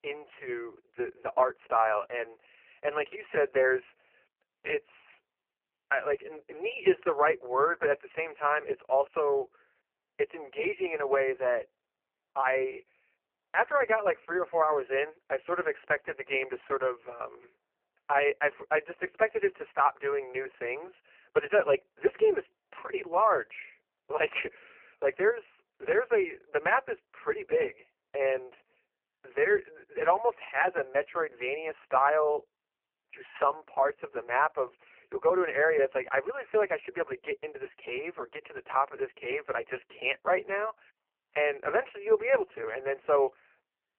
into the, the art style and and like you said, there's it's I, like n- neat is the right word, but at the same time, it's also it's engaging in a way that I after I got like three or four hours in, I sort of expected the game to sort of um, I, I I just expected it to stop doing new things, but it does, like this game is pretty large like like there's there's a the map is pretty big and there it almost has a metroidvania style to some parts of the map of you'll go to an area it's like I really feel like I should be able to get into this cave or get to the top of this cave but I just can't right now and eventually you'll be able to and then so